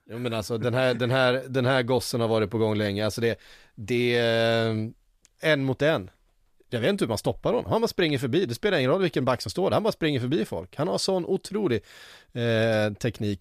men alltså den här, den här, den här gossen har varit på gång länge, alltså det, det är en mot en. Jag vet inte hur man stoppar honom, han bara springer förbi, det spelar ingen roll vilken back som står där, han bara springer förbi folk. Han har sån otrolig eh,